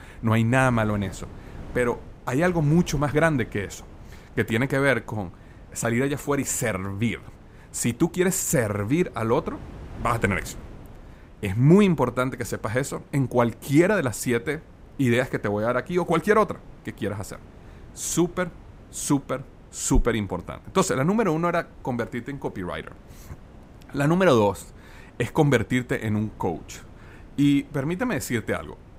no hay nada malo en eso, pero hay algo mucho más grande que eso, que tiene que ver con salir allá afuera y servir. Si tú quieres servir al otro, vas a tener éxito. Es muy importante que sepas eso en cualquiera de las siete ideas que te voy a dar aquí o cualquier otra que quieras hacer. Súper, súper súper importante. Entonces, la número uno era convertirte en copywriter. La número dos es convertirte en un coach. Y permítame decirte algo,